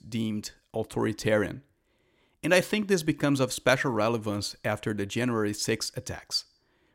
deemed authoritarian and i think this becomes of special relevance after the january 6 attacks